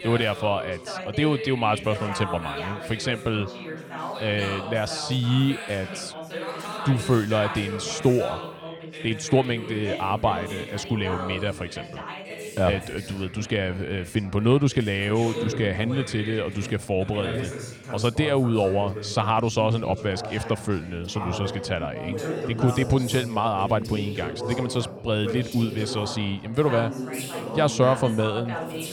Det var derfor at Og det er jo, det er jo meget et spørgsmål om temperament ikke? For eksempel øh, Lad os sige at Du føler at det er en stor Det er en stor mængde arbejde At skulle lave middag for eksempel ja. at du, ved, du skal finde på noget du skal lave Du skal handle til det Og du skal forberede det Og så derudover så har du så også en opvask efterfølgende Som du så skal tage dig af ikke? Det, kunne, det er potentielt meget arbejde på en gang, så det kan man så sprede lidt ud ved at sig sige, jamen ved du hvad, jeg sørger for maden,